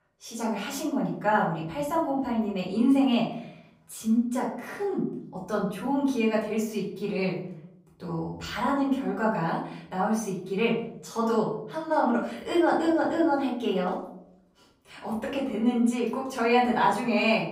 시작을 하신 거니까 우리 8308님의 인생에 진짜 큰 어떤 좋은 기회가 될수 있기를 또 바라는 결과가 나올 수 있기를 저도 한 마음으로 응원, 응원, 응원할게요. 어떻게 됐는지 꼭 저희한테 나중에